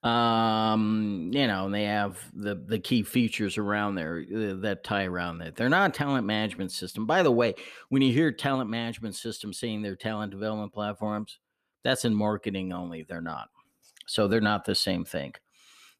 Um, you know, and they have the the key features around there uh, that tie around that. They're not a talent management system, by the way. When you hear talent management system, saying they're talent development platforms, that's in marketing only. They're not, so they're not the same thing.